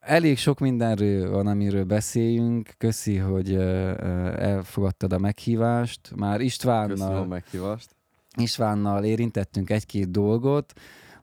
elég sok mindenről van, amiről beszéljünk. Köszi, hogy elfogadtad a meghívást. Már Istvánnal, Köszönöm, meghívást. Istvánnal érintettünk egy-két dolgot.